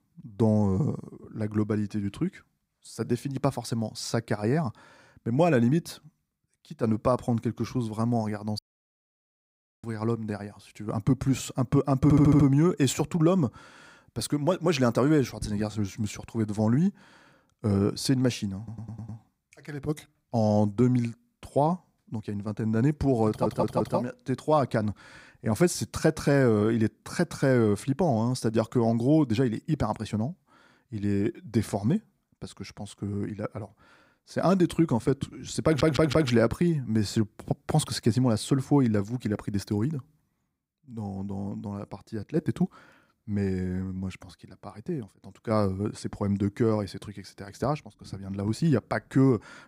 dans euh, la globalité du truc. Ça ne définit pas forcément sa carrière. Mais moi, à la limite, quitte à ne pas apprendre quelque chose vraiment en regardant découvrir l'homme derrière, si tu veux, un peu plus, un peu, un peu mieux, et surtout l'homme. Parce que moi, moi je l'ai interviewé, Schwarzenegger, je me suis retrouvé devant lui. Euh, c'est une machine. Hein. À quelle époque En 2003, donc il y a une vingtaine d'années, pour T3, 3, T3 à Cannes. Et en fait, c'est très, très, euh, il est très, très euh, flippant. Hein. C'est-à-dire qu'en gros, déjà, il est hyper impressionnant. Il est déformé, parce que je pense qu'il a. Alors c'est un des trucs en fait je sais pas que je l'ai appris mais je pense que c'est quasiment la seule fois où il avoue qu'il a pris des stéroïdes dans, dans, dans la partie athlète et tout mais moi je pense qu'il l'a pas arrêté en fait en tout cas euh, ses problèmes de cœur et ses trucs etc etc je pense que ça vient de là aussi il y a pas que